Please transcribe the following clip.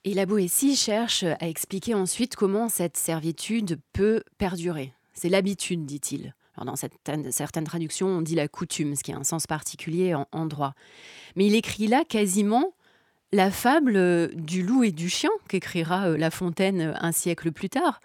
Et la Boétie cherche à expliquer ensuite comment cette servitude peut perdurer. C'est l'habitude, dit-il. Alors dans cette, certaines traductions, on dit la coutume, ce qui a un sens particulier en, en droit. Mais il écrit là quasiment la fable euh, du loup et du chien qu'écrira euh, La Fontaine euh, un siècle plus tard.